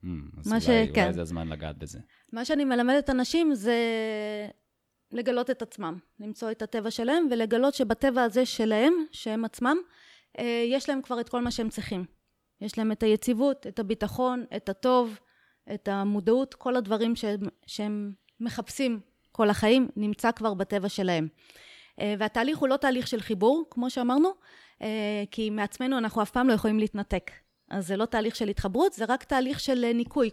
Mm-hmm, אז אולי, ש... אולי כן. זה הזמן לגעת בזה. מה שאני מלמדת אנשים זה לגלות את עצמם, למצוא את הטבע שלהם, ולגלות שבטבע הזה שלהם, שהם עצמם, יש להם כבר את כל מה שהם צריכים. יש להם את היציבות, את הביטחון, את הטוב, את המודעות, כל הדברים שהם, שהם מחפשים כל החיים נמצא כבר בטבע שלהם. והתהליך הוא לא תהליך של חיבור, כמו שאמרנו, כי מעצמנו אנחנו אף פעם לא יכולים להתנתק. אז זה לא תהליך של התחברות, זה רק תהליך של ניקוי,